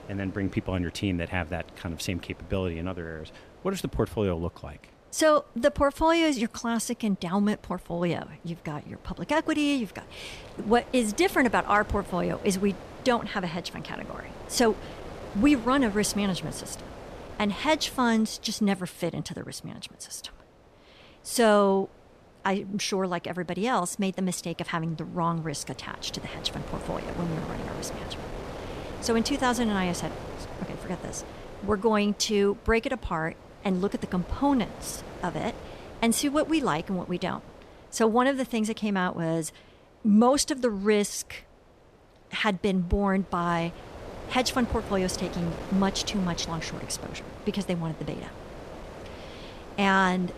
and then bring people on your team that have that kind of same capability in other areas. What does the portfolio look like? So, the portfolio is your classic endowment portfolio. You've got your public equity, you've got what is different about our portfolio is we. Don't have a hedge fund category. So we run a risk management system and hedge funds just never fit into the risk management system. So I'm sure, like everybody else, made the mistake of having the wrong risk attached to the hedge fund portfolio when we were running our risk management. So in 2009, I said, okay, forget this. We're going to break it apart and look at the components of it and see what we like and what we don't. So one of the things that came out was most of the risk had been borne by hedge fund portfolios taking much too much long short exposure because they wanted the beta and